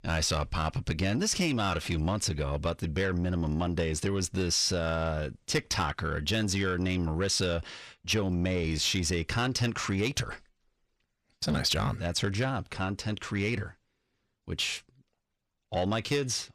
I saw a pop up again. This came out a few months ago about the bare minimum Mondays. There was this uh, TikToker, a Gen Zer named Marissa Joe Mays. She's a content creator. It's a nice job. That's her job, content creator, which all my kids